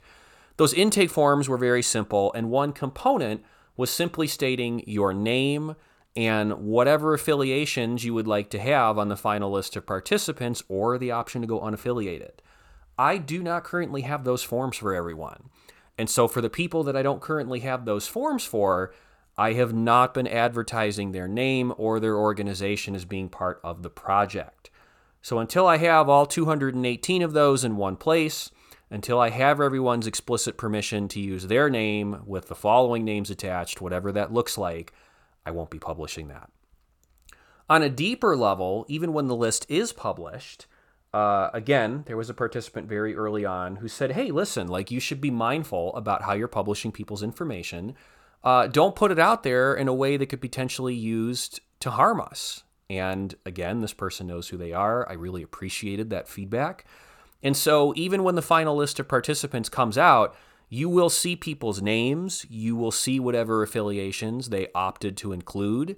Those intake forms were very simple, and one component was simply stating your name and whatever affiliations you would like to have on the final list of participants or the option to go unaffiliated. I do not currently have those forms for everyone. And so for the people that I don't currently have those forms for, i have not been advertising their name or their organization as being part of the project so until i have all 218 of those in one place until i have everyone's explicit permission to use their name with the following names attached whatever that looks like i won't be publishing that on a deeper level even when the list is published uh, again there was a participant very early on who said hey listen like you should be mindful about how you're publishing people's information uh, don't put it out there in a way that could potentially used to harm us. And again, this person knows who they are. I really appreciated that feedback. And so, even when the final list of participants comes out, you will see people's names. You will see whatever affiliations they opted to include.